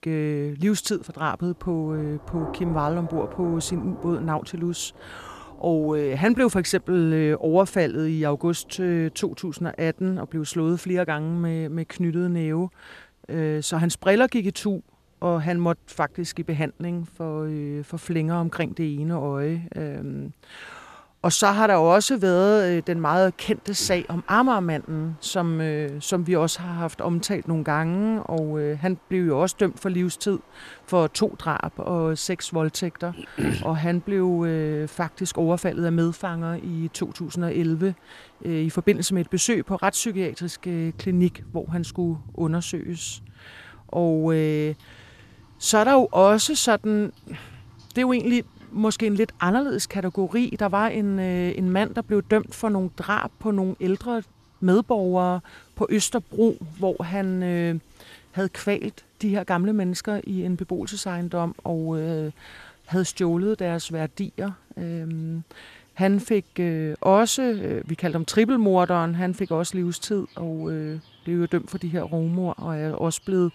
øh, livstid for drabet på, øh, på Kim Wall ombord på sin ubåd Nautilus. Og øh, han blev for eksempel øh, overfaldet i august øh, 2018 og blev slået flere gange med, med knyttet næve. Øh, så hans briller gik i tu, og han måtte faktisk i behandling for, øh, for flænger omkring det ene øje. Øh, og så har der også været den meget kendte sag om Ammermanden som, øh, som vi også har haft omtalt nogle gange. Og øh, han blev jo også dømt for livstid for to drab og seks voldtægter. Og han blev øh, faktisk overfaldet af medfanger i 2011 øh, i forbindelse med et besøg på retspsykiatrisk øh, klinik, hvor han skulle undersøges. Og øh, så er der jo også sådan... Det er jo egentlig... Måske en lidt anderledes kategori. Der var en, øh, en mand, der blev dømt for nogle drab på nogle ældre medborgere på Østerbro, hvor han øh, havde kvalt de her gamle mennesker i en beboelsesejendom og øh, havde stjålet deres værdier. Øh, han fik øh, også, øh, vi kaldte ham trippelmorderen, han fik også livstid og... Øh, blev jo dømt for de her romor, og er også blevet,